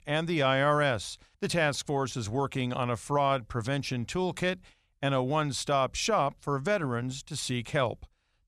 and the IRS. The task force is working on a fraud prevention toolkit. And a one stop shop for veterans to seek help.